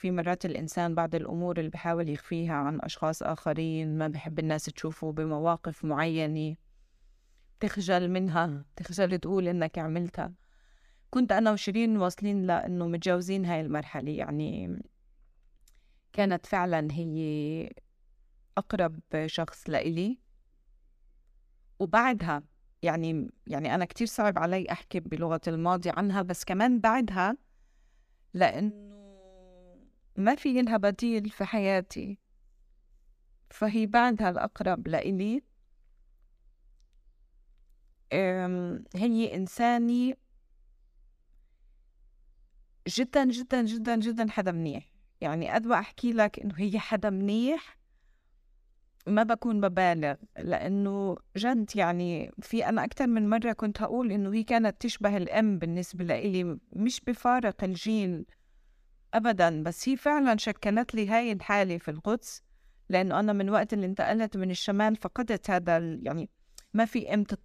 مرات الانسان بعض الامور اللي بحاول يخفيها عن اشخاص اخرين ما بحب الناس تشوفه بمواقف معينه تخجل منها تخجل تقول انك عملتها كنت انا وشيرين واصلين لانه متجاوزين هاي المرحله يعني كانت فعلا هي اقرب شخص لإلي وبعدها يعني يعني انا كتير صعب علي احكي بلغه الماضي عنها بس كمان بعدها لانه ما في لها بديل في حياتي فهي بعدها الأقرب لإلي هي إنساني جدا جدا جدا جدا حدا منيح يعني أدوى أحكي لك إنه هي حدا منيح ما بكون ببالغ لأنه جد يعني في أنا أكثر من مرة كنت أقول إنه هي كانت تشبه الأم بالنسبة لإلي مش بفارق الجيل ابدا بس هي فعلا شكلت لي هاي الحاله في القدس لانه انا من وقت اللي انتقلت من الشمال فقدت هذا يعني ما في امتى